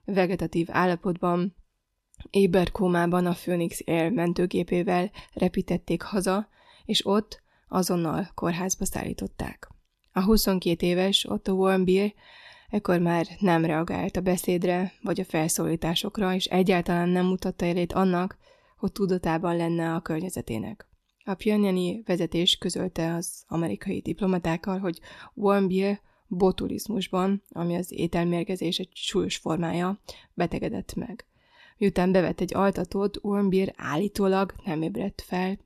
vegetatív állapotban Éber kómában a Phoenix Air mentőgépével repítették haza, és ott azonnal kórházba szállították. A 22 éves Otto Warmbier ekkor már nem reagált a beszédre vagy a felszólításokra, és egyáltalán nem mutatta elét annak, hogy tudatában lenne a környezetének. A pionyani vezetés közölte az amerikai diplomatákkal, hogy Warmbier botulizmusban, ami az ételmérgezés egy súlyos formája, betegedett meg. Miután bevett egy altatót, Warmbier állítólag nem ébredt fel,